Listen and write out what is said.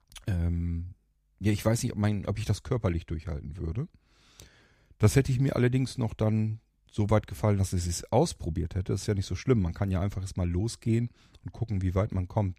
Ähm, ja, ich weiß nicht, ob, mein, ob ich das körperlich durchhalten würde. Das hätte ich mir allerdings noch dann so weit gefallen, dass ich es ausprobiert hätte, das ist ja nicht so schlimm. Man kann ja einfach erstmal mal losgehen und gucken, wie weit man